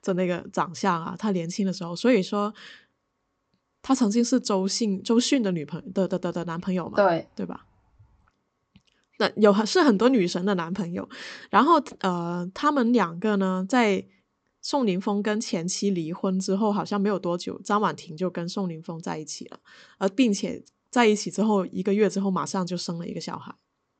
的那个长相啊，他年轻的时候，所以说他曾经是周迅周迅的女朋友的的的的,的男朋友嘛，对对吧？那有很，是很多女神的男朋友，然后呃，他们两个呢，在宋林峰跟前妻离婚之后，好像没有多久，张婉婷就跟宋林峰在一起了，而并且在一起之后一个月之后，马上就生了一个小孩